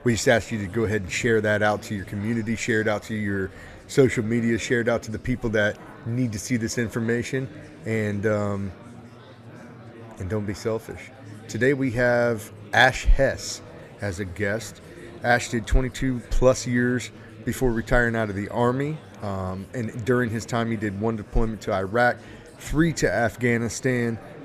we just ask you to go ahead and share that out to your community share it out to your social media share it out to the people that need to see this information and um. And don't be selfish. Today we have Ash Hess as a guest. Ash did 22 plus years before retiring out of the Army. Um, and during his time, he did one deployment to Iraq, three to Afghanistan,